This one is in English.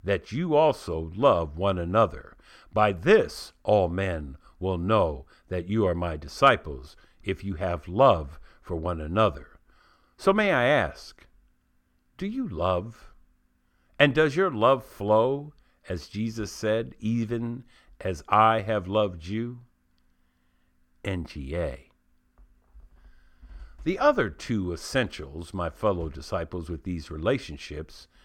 that you also love one another by this all men will know that you are my disciples if you have love for one another so may i ask do you love and does your love flow as Jesus said, even as I have loved you, NGA. The other two essentials, my fellow disciples, with these relationships